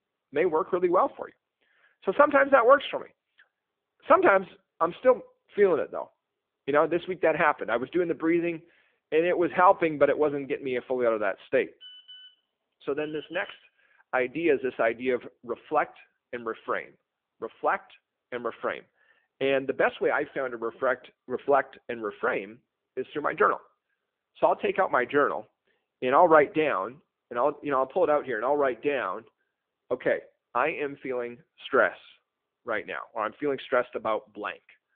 may work really well for you so sometimes that works for me sometimes i'm still feeling it though you know this week that happened i was doing the breathing and it was helping but it wasn't getting me fully out of that state so then this next idea is this idea of reflect and reframe reflect and reframe and the best way i've found to reflect reflect and reframe is through my journal so i'll take out my journal and i'll write down and i'll you know i'll pull it out here and i'll write down okay i am feeling stress right now or i'm feeling stressed about blank